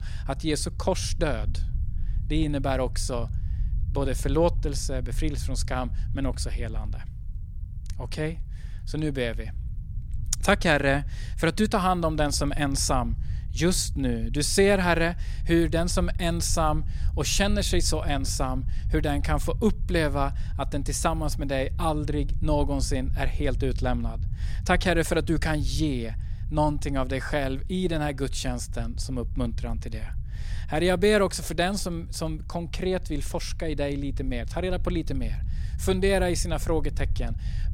Jesus kors död det innebär också både förlåtelse, befrielse från skam, men också helande. Okej, okay? så nu ber vi. Tack Herre för att du tar hand om den som är ensam just nu. Du ser Herre hur den som är ensam och känner sig så ensam, hur den kan få uppleva att den tillsammans med dig aldrig någonsin är helt utlämnad. Tack Herre för att du kan ge någonting av dig själv i den här gudstjänsten som uppmuntran till det. Herre, jag ber också för den som, som konkret vill forska i dig lite mer. Ta reda på lite mer. Fundera i sina frågetecken.